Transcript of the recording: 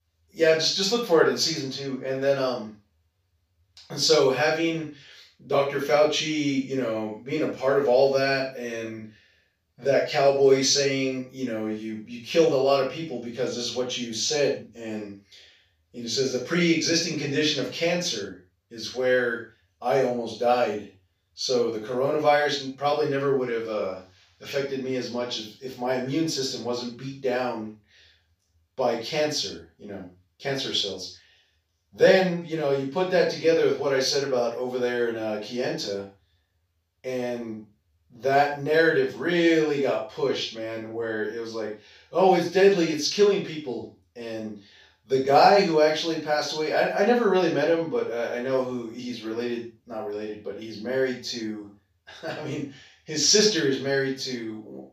yeah, just, just look for it in season two. And then um, and so having Dr. Fauci, you know, being a part of all that and that cowboy saying, you know, you you killed a lot of people because this is what you said and. And he says, the pre existing condition of cancer is where I almost died. So the coronavirus probably never would have uh, affected me as much if, if my immune system wasn't beat down by cancer, you know, cancer cells. Then, you know, you put that together with what I said about over there in Kienta, uh, and that narrative really got pushed, man, where it was like, oh, it's deadly, it's killing people. And, the guy who actually passed away, I, I never really met him, but I, I know who he's related, not related, but he's married to, I mean, his sister is married to